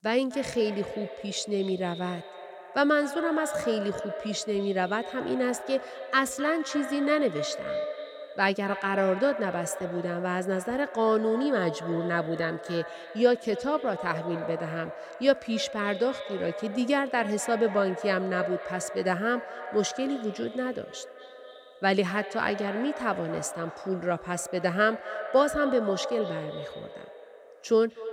و اینکه خیلی خوب پیش نمی رود و منظورم از خیلی خوب پیش نمی رود هم این است که اصلا چیزی ننوشتم و اگر قرارداد نبسته بودم و از نظر قانونی مجبور نبودم که یا کتاب را تحویل بدهم یا پیش پرداختی را که دیگر در حساب بانکیم نبود پس بدهم مشکلی وجود نداشت. ولی حتی اگر می توانستم پول را پس بدهم باز هم به مشکل بر خوردم. چون